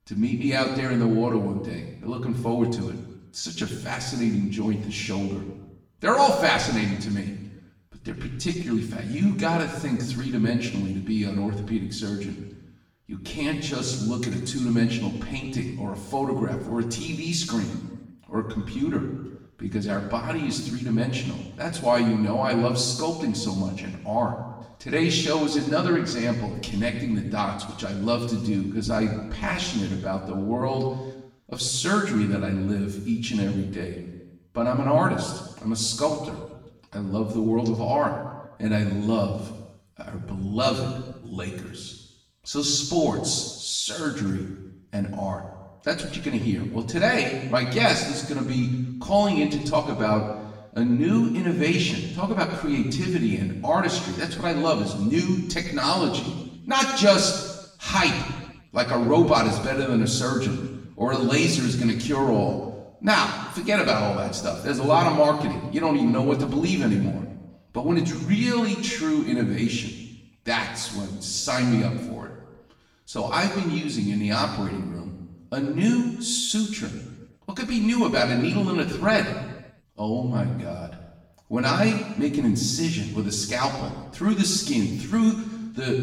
to meet me out there in the water one day. They're looking forward to it. It's such a fascinating joint, the shoulder. They're all fascinating to me, but they're particularly fat. You've got to think three dimensionally to be an orthopedic surgeon. You can't just look at a two dimensional painting or a photograph or a TV screen or a computer. Because our body is three dimensional. That's why, you know, I love sculpting so much and art. Today's show is another example of connecting the dots, which I love to do because I'm passionate about the world of surgery that I live each and every day. But I'm an artist, I'm a sculptor. I love the world of art and I love our beloved Lakers. So, sports, surgery, and art. That's what you're going to hear. Well, today, my guest is going to be calling in to talk about a new innovation, talk about creativity and artistry. That's what I love is new technology, not just hype, like a robot is better than a surgeon or a laser is going to cure all. Now, forget about all that stuff. There's a lot of marketing. You don't even know what to believe anymore. But when it's really true innovation, that's when sign me up for it. So I've been using in the operating room a new suture what could be new about a needle and a thread? Oh my God. When I make an incision with a scalpel through the skin, through the